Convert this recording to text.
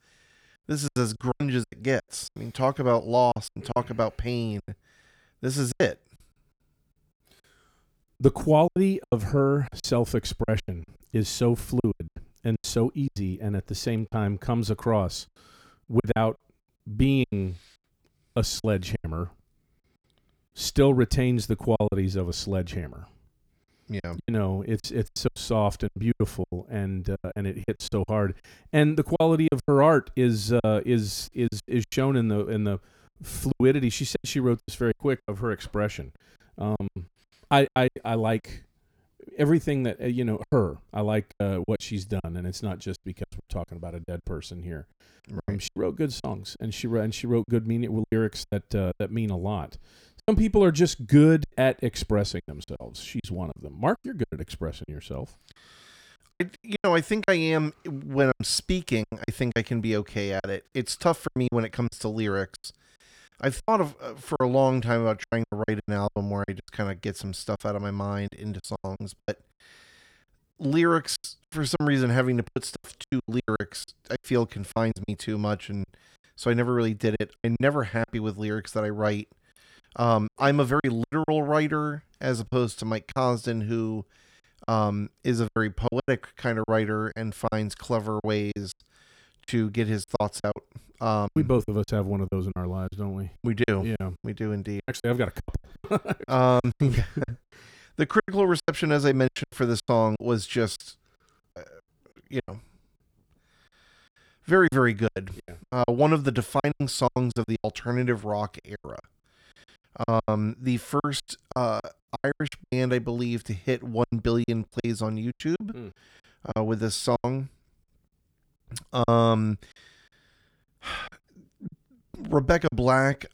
this is as grunge as it gets. I mean, talk about loss and talk about pain. This is it. The quality of her self-expression is so fluid and so easy, and at the same time comes across without being a sledgehammer. Still retains the qualities of a sledgehammer. Yeah, you know it's it's so soft and beautiful, and uh, and it hits so hard. And the quality of her art is uh, is is is shown in the in the fluidity. She said she wrote this very quick of her expression. Um, I I I like everything that you know her. I like uh, what she's done, and it's not just because we're talking about a dead person here. Right. Um, she wrote good songs, and she wrote and she wrote good meaning, lyrics that uh, that mean a lot some people are just good at expressing themselves she's one of them mark you're good at expressing yourself i you know i think i am when i'm speaking i think i can be okay at it it's tough for me when it comes to lyrics i've thought of uh, for a long time about trying to write an album where i just kind of get some stuff out of my mind into songs but lyrics for some reason having to put stuff to lyrics i feel confines me too much and so i never really did it i'm never happy with lyrics that i write um, I'm a very literal writer as opposed to Mike Cosden, who um, is a very poetic kind of writer and finds clever ways to get his thoughts out. Um, we both of us have one of those in our lives, don't we? We do. Yeah. We do indeed. Actually, I've got a couple. um, the critical reception, as I mentioned, for the song was just, uh, you know, very, very good. Yeah. Uh, one of the defining songs of the alternative rock era um the first uh irish band i believe to hit one billion plays on youtube mm. uh with a song um rebecca black